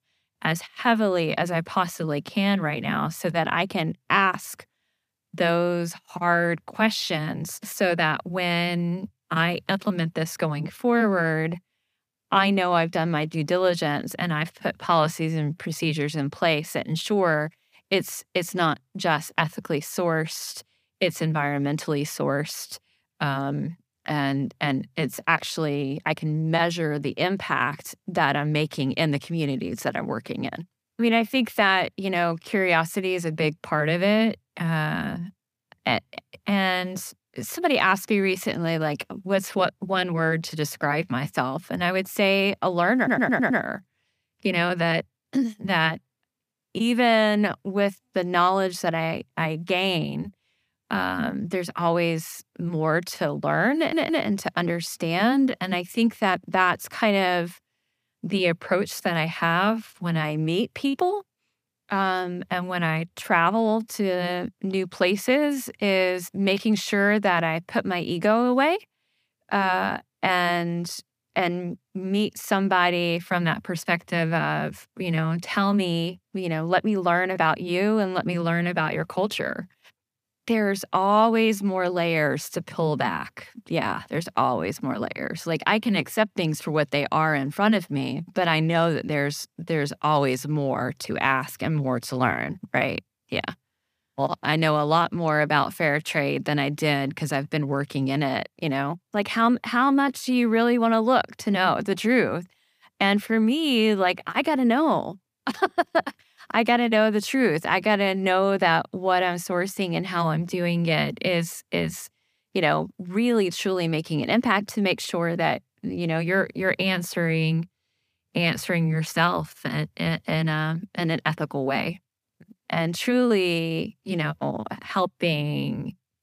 as heavily as i possibly can right now so that i can ask those hard questions so that when i implement this going forward i know i've done my due diligence and i've put policies and procedures in place that ensure it's it's not just ethically sourced it's environmentally sourced um, and and it's actually i can measure the impact that i'm making in the communities that i'm working in i mean i think that you know curiosity is a big part of it uh and somebody asked me recently, like, what's what one word to describe myself? And I would say a learner, you know, that that even with the knowledge that I, I gain, um, there's always more to learn and to understand. And I think that that's kind of the approach that I have when I meet people. Um, and when i travel to new places is making sure that i put my ego away uh, and and meet somebody from that perspective of you know tell me you know let me learn about you and let me learn about your culture there's always more layers to pull back. Yeah, there's always more layers. Like I can accept things for what they are in front of me, but I know that there's there's always more to ask and more to learn, right? Yeah. Well, I know a lot more about fair trade than I did cuz I've been working in it, you know. Like how how much do you really want to look to know the truth? And for me, like I got to know. I gotta know the truth I gotta know that what I'm sourcing and how I'm doing it is is you know really truly making an impact to make sure that you know you're you're answering answering yourself in, in a in an ethical way and truly you know helping